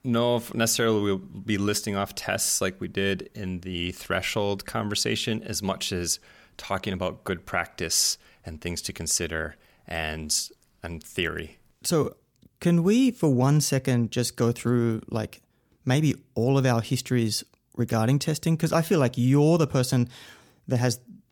know if necessarily we'll be listing off tests like we did in the threshold conversation as much as talking about good practice and things to consider and and theory so can we for one second just go through like maybe all of our histories? regarding testing because I feel like you're the person that has